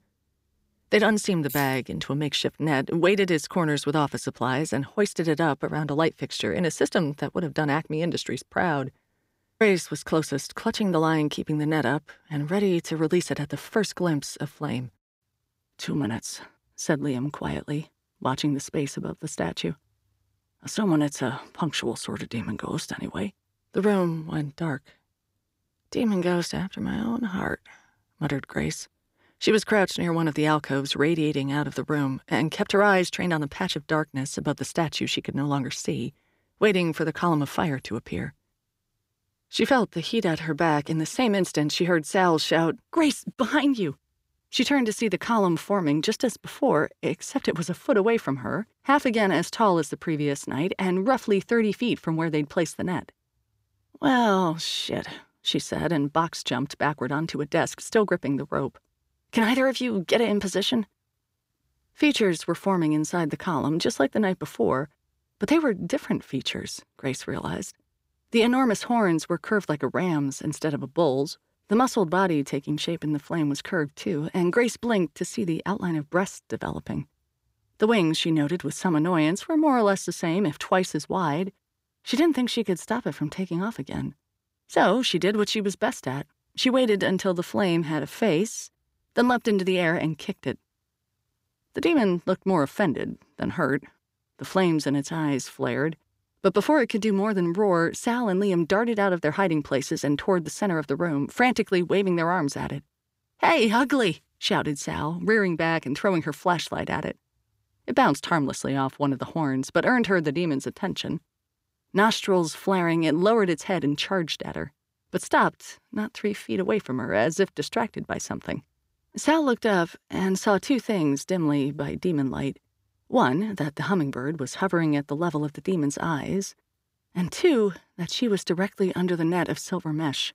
They'd unseamed the bag into a makeshift net, weighted its corners with office supplies, and hoisted it up around a light fixture in a system that would have done Acme Industries proud. Grace was closest, clutching the line keeping the net up, and ready to release it at the first glimpse of flame. Two minutes, said Liam quietly, watching the space above the statue. Someone, it's a punctual sort of demon ghost, anyway. The room went dark. Demon ghost after my own heart, muttered Grace. She was crouched near one of the alcoves radiating out of the room and kept her eyes trained on the patch of darkness above the statue she could no longer see, waiting for the column of fire to appear. She felt the heat at her back in the same instant she heard Sal shout, Grace, behind you! She turned to see the column forming just as before, except it was a foot away from her, half again as tall as the previous night, and roughly thirty feet from where they'd placed the net. Well, shit, she said, and Box jumped backward onto a desk, still gripping the rope. Can either of you get it in position? Features were forming inside the column, just like the night before, but they were different features, Grace realized. The enormous horns were curved like a ram's instead of a bull's. The muscled body taking shape in the flame was curved, too, and Grace blinked to see the outline of breasts developing. The wings, she noted with some annoyance, were more or less the same, if twice as wide; she didn't think she could stop it from taking off again. So she did what she was best at-she waited until the flame had a face, then leapt into the air and kicked it. The demon looked more offended than hurt. The flames in its eyes flared. But before it could do more than roar, Sal and Liam darted out of their hiding places and toward the center of the room, frantically waving their arms at it. Hey, ugly! shouted Sal, rearing back and throwing her flashlight at it. It bounced harmlessly off one of the horns, but earned her the demon's attention. Nostrils flaring, it lowered its head and charged at her, but stopped not three feet away from her, as if distracted by something. Sal looked up and saw two things dimly by demon light. One, that the Hummingbird was hovering at the level of the demon's eyes, and two, that she was directly under the net of silver mesh.